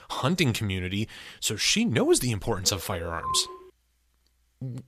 hunting community, so she knows the importance of firearms,